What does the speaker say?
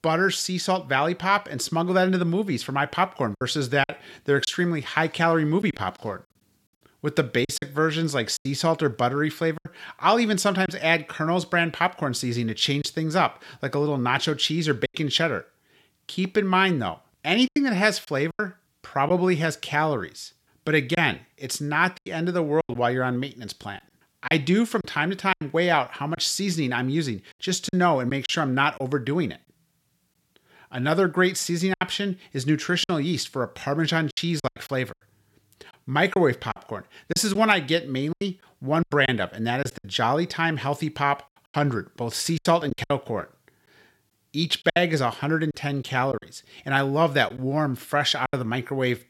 butter, sea salt, valley pop and smuggle that into the movies for my popcorn versus that they're extremely high calorie movie popcorn. With the basic versions like sea salt or buttery flavor, I'll even sometimes add Kernel's brand popcorn seasoning to change things up, like a little nacho cheese or bacon cheddar. Keep in mind though, anything that has flavor probably has calories. But again, it's not the end of the world while you're on maintenance plan. I do from time to time weigh out how much seasoning I'm using just to know and make sure I'm not overdoing it. Another great seasoning option is nutritional yeast for a Parmesan cheese like flavor. Microwave popcorn. This is one I get mainly one brand of, and that is the Jolly Time Healthy Pop 100, both sea salt and kettle corn. Each bag is 110 calories, and I love that warm, fresh out of the microwave